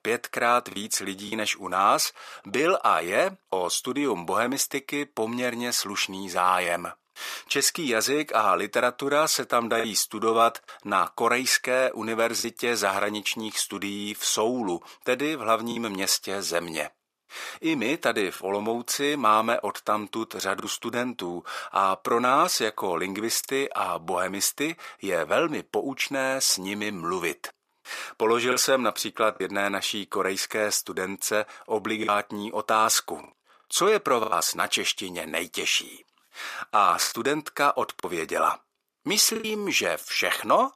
pětkrát víc lidí než u nás, byl a je o studium bohemistiky poměrně slušný zájem. Český jazyk a literatura se tam dají studovat na Korejské univerzitě zahraničních studií v Soulu, tedy v hlavním městě země. I my tady v Olomouci máme odtamtud řadu studentů a pro nás jako lingvisty a bohemisty je velmi poučné s nimi mluvit. Položil jsem například jedné naší korejské studentce obligátní otázku: Co je pro vás na češtině nejtěžší? A studentka odpověděla: Myslím, že všechno